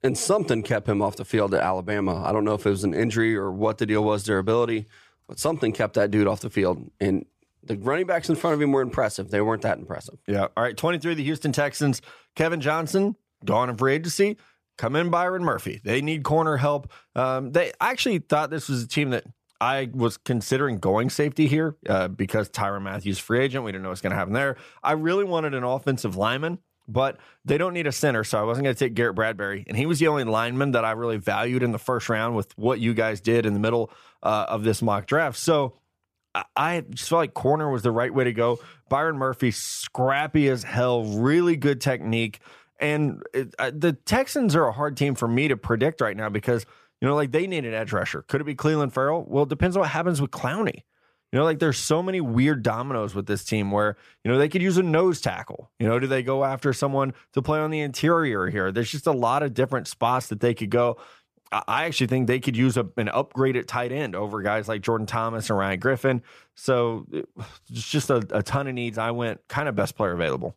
And something kept him off the field at Alabama. I don't know if it was an injury or what the deal was their ability, but something kept that dude off the field. And the running backs in front of him were impressive. They weren't that impressive. Yeah. All right. 23 the Houston Texans, Kevin Johnson, Dawn of rage to see. Come in, Byron Murphy. They need corner help. Um, they actually thought this was a team that I was considering going safety here uh, because Tyron Matthews, free agent. We didn't know what's going to happen there. I really wanted an offensive lineman, but they don't need a center. So I wasn't going to take Garrett Bradbury. And he was the only lineman that I really valued in the first round with what you guys did in the middle uh, of this mock draft. So I just felt like corner was the right way to go. Byron Murphy, scrappy as hell, really good technique. And it, uh, the Texans are a hard team for me to predict right now because, you know, like they need an edge rusher. Could it be Cleveland Farrell? Well, it depends on what happens with Clowney. You know, like there's so many weird dominoes with this team where, you know, they could use a nose tackle. You know, do they go after someone to play on the interior here? There's just a lot of different spots that they could go. I actually think they could use a, an upgraded tight end over guys like Jordan Thomas and Ryan Griffin. So it, it's just a, a ton of needs. I went kind of best player available.